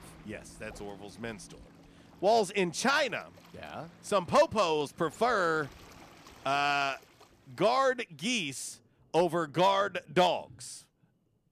Yes, that's Orville's men's store. Walls in China. Yeah. Some popos prefer uh, guard geese over guard dogs.